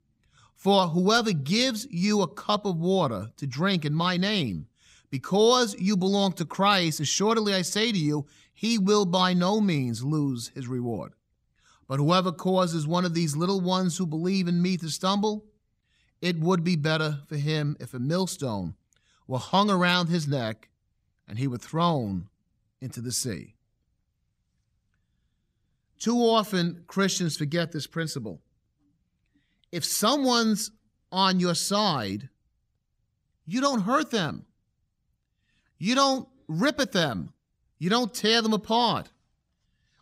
For whoever gives you a cup of water to drink in my name, because you belong to Christ, assuredly I say to you, he will by no means lose his reward. But whoever causes one of these little ones who believe in me to stumble, it would be better for him if a millstone were hung around his neck and he were thrown into the sea. Too often, Christians forget this principle. If someone's on your side, you don't hurt them, you don't rip at them, you don't tear them apart.